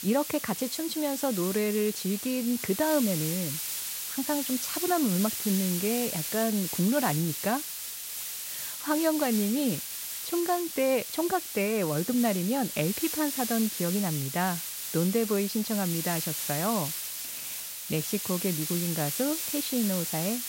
이렇게 같이 춤추면서 노래를 즐긴 그다음에는 항상 좀 차분한 음악 듣는 게 약간 국룰 아닙니까? 황영관님이 총각 때, 총각 때 월급날이면 LP판 사던 기억이 납니다. 논데보이 신청합니다 하셨어요. 멕시코계 미국인 가수 테시노사의